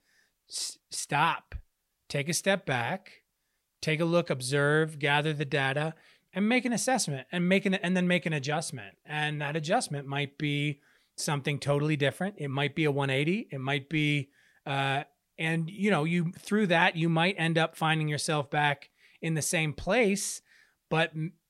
stop, take a step back, take a look, observe, gather the data and make an assessment and make an and then make an adjustment and that adjustment might be something totally different it might be a 180 it might be uh and you know you through that you might end up finding yourself back in the same place but